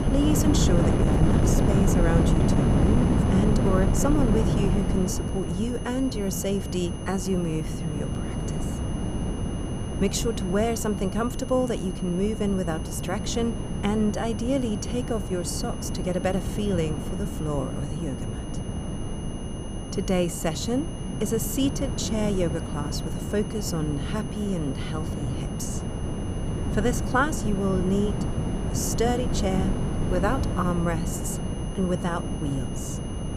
ensure that you have enough space around you to move and or someone with you who can support you and your safety as you move through your practice make sure to wear something comfortable that you can move in without distraction and ideally, take off your socks to get a better feeling for the floor or the yoga mat. Today's session is a seated chair yoga class with a focus on happy and healthy hips. For this class, you will need a sturdy chair without armrests and without wheels.